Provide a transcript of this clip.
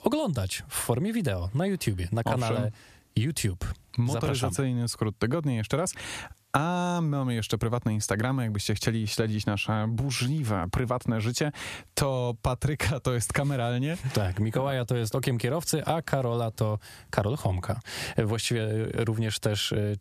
oglądać w formie wideo na YouTubie, na kanale YouTube. Motoryzacyjny Zapraszam. skrót tygodni, jeszcze raz. A my mamy jeszcze prywatne Instagramy, jakbyście chcieli śledzić nasze burzliwe, prywatne życie. To Patryka to jest kameralnie. Tak, Mikołaja to jest okiem kierowcy, a Karola to Karol Homka. Właściwie również też